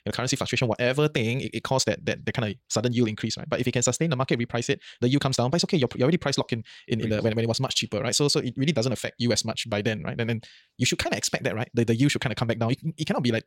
you know currency fluctuation whatever thing it, it caused that that that kind of sudden yield increase right but if it can sustain the market reprice it the yield comes down but it's okay you're, you're already price locked in in, really in the when, when it was much cheaper right so so it really doesn't affect you as much by then right and then you should kind of expect that, right? The, the yield should kind of come back down. It, it cannot be like